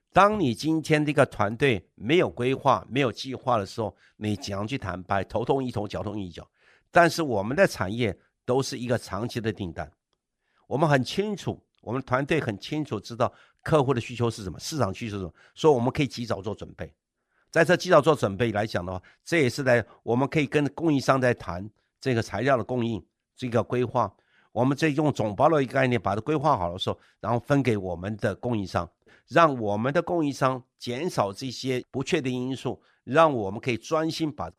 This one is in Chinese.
当你今天这个团队没有规划、没有计划的时候，你怎样去谈判，头痛一头，脚痛一脚。但是我们的产业都是一个长期的订单，我们很清楚，我们团队很清楚知道客户的需求是什么，市场需求是什么，所以我们可以及早做准备。在这既要做准备来讲的话，这也是在我们可以跟供应商在谈这个材料的供应这个规划。我们在用总包的一个概念把它规划好了时候，然后分给我们的供应商，让我们的供应商减少这些不确定因素，让我们可以专心把